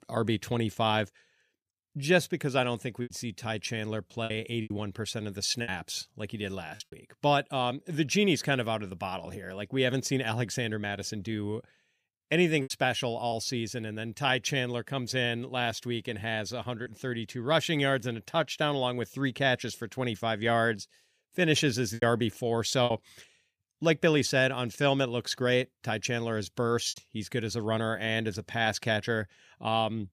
RB twenty five, just because I don't think we'd see Ty Chandler play eighty one percent of the snaps like he did last week. But um, the genie's kind of out of the bottle here. Like we haven't seen Alexander Madison do anything special all season, and then Ty Chandler comes in last week and has one hundred and thirty two rushing yards and a touchdown, along with three catches for twenty five yards finishes as the rb4 so like billy said on film it looks great ty chandler is burst he's good as a runner and as a pass catcher um,